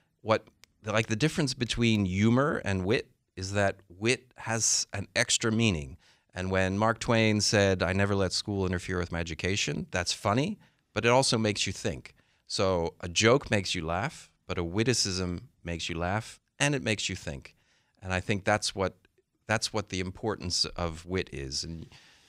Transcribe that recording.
What like the difference between humor and wit is that wit has an extra meaning. And when Mark Twain said, "I never let school interfere with my education," that's funny, but it also makes you think. So a joke makes you laugh, but a witticism makes you laugh. And it makes you think. And I think that's what, that's what the importance of wit is. And